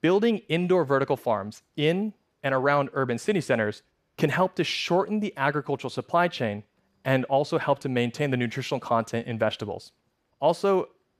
Building indoor vertical farms in and around urban city centers can help to shorten the agricultural supply chain and also help to maintain the nutritional content in vegetables. Also,